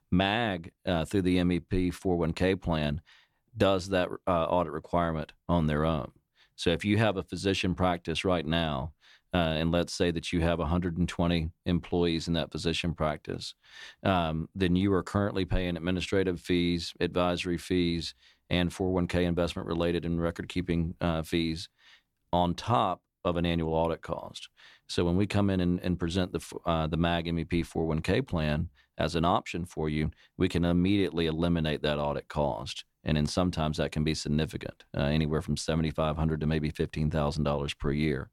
Mag uh, through the MEP 401k plan does that uh, audit requirement on their own so if you have a physician practice right now uh, and let's say that you have 120 employees in that physician practice um, then you are currently paying administrative fees advisory fees and 401k investment related and record keeping uh, fees on top of an annual audit cost so when we come in and, and present the, uh, the mag mep 401k plan as an option for you we can immediately eliminate that audit cost and then sometimes that can be significant, uh, anywhere from seventy-five hundred to maybe fifteen thousand dollars per year.